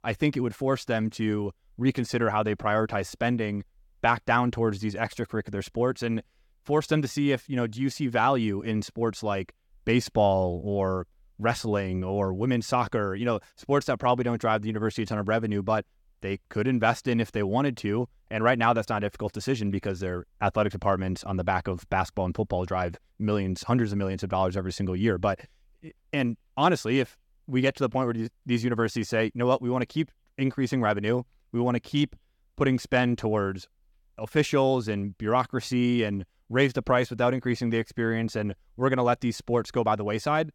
I think it would force them to reconsider how they prioritize spending back down towards these extracurricular sports and force them to see if, you know, do you see value in sports like baseball or wrestling or women's soccer, you know, sports that probably don't drive the university a ton of revenue. But they could invest in if they wanted to. And right now, that's not a difficult decision because their athletic departments, on the back of basketball and football, drive millions, hundreds of millions of dollars every single year. But, and honestly, if we get to the point where these universities say, you know what, we want to keep increasing revenue, we want to keep putting spend towards officials and bureaucracy and raise the price without increasing the experience, and we're going to let these sports go by the wayside,